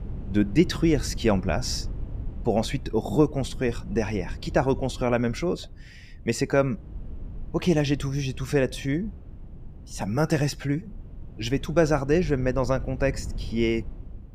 de détruire ce qui est en place pour ensuite reconstruire derrière, quitte à reconstruire la même chose, mais c'est comme, ok, là j'ai tout vu, j'ai tout fait là-dessus, ça ne m'intéresse plus, je vais tout bazarder, je vais me mettre dans un contexte qui est